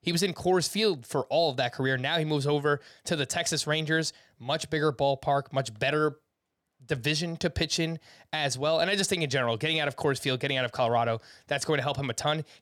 he was in Coors Field for all of that career. Now he moves over to the Texas Rangers, much bigger ballpark, much better division to pitch in as well and i just think in general getting out of course field getting out of colorado that's going to help him a ton